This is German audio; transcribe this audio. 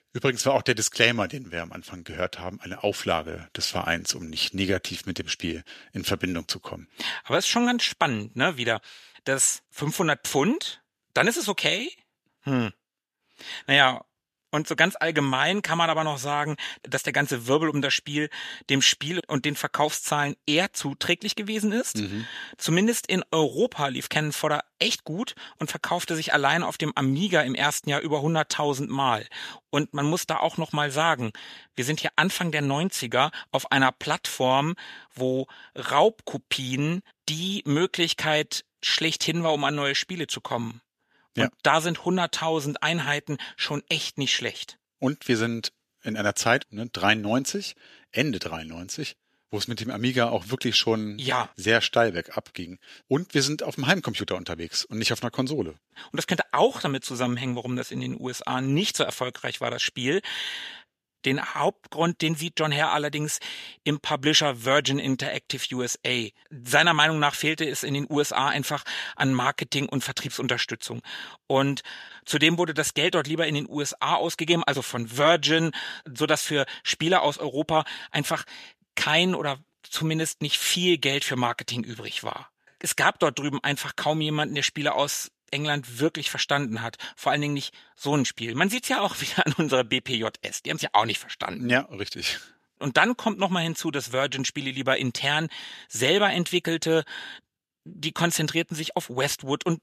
Übrigens war auch der Disclaimer, den wir am Anfang gehört haben, eine Auflage des Vereins, um nicht negativ mit dem Spiel in Verbindung zu kommen. Aber es ist schon ganz spannend, ne? Wieder das 500 Pfund, dann ist es okay. Hm. Naja. Und so ganz allgemein kann man aber noch sagen, dass der ganze Wirbel um das Spiel, dem Spiel und den Verkaufszahlen eher zuträglich gewesen ist. Mhm. Zumindest in Europa lief Canon Fodder echt gut und verkaufte sich allein auf dem Amiga im ersten Jahr über 100.000 Mal. Und man muss da auch nochmal sagen, wir sind hier Anfang der 90er auf einer Plattform, wo Raubkopien die Möglichkeit hin war, um an neue Spiele zu kommen. Und ja. da sind 100.000 Einheiten schon echt nicht schlecht. Und wir sind in einer Zeit, ne, 93, Ende 93, wo es mit dem Amiga auch wirklich schon ja. sehr steil weg abging. Und wir sind auf dem Heimcomputer unterwegs und nicht auf einer Konsole. Und das könnte auch damit zusammenhängen, warum das in den USA nicht so erfolgreich war, das Spiel den Hauptgrund den sieht John Herr allerdings im Publisher Virgin Interactive USA. seiner Meinung nach fehlte es in den USA einfach an Marketing und Vertriebsunterstützung und zudem wurde das Geld dort lieber in den USA ausgegeben, also von Virgin, so dass für Spieler aus Europa einfach kein oder zumindest nicht viel Geld für Marketing übrig war. Es gab dort drüben einfach kaum jemanden, der Spieler aus England wirklich verstanden hat. Vor allen Dingen nicht so ein Spiel. Man sieht es ja auch wieder an unserer BPJS. Die haben es ja auch nicht verstanden. Ja, richtig. Und dann kommt noch mal hinzu, dass Virgin Spiele lieber intern selber entwickelte. Die konzentrierten sich auf Westwood und